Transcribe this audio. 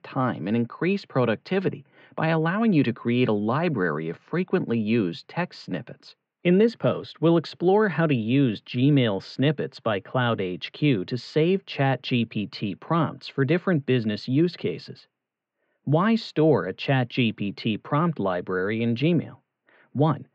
time and increase productivity by allowing you to create a library of frequently used text snippets. In this post, we'll explore how to use Gmail Snippets by CloudHQ to save ChatGPT prompts for different business use cases. Why store a ChatGPT prompt library in Gmail? 1.